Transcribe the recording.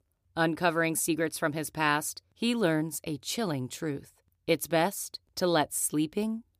uncovering secrets from his past he learns a chilling truth it's best to let sleeping